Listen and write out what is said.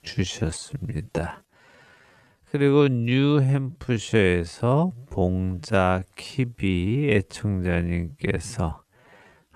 주셨습니다. 그리고 뉴햄프셔에서 봉자키비 애청자님께서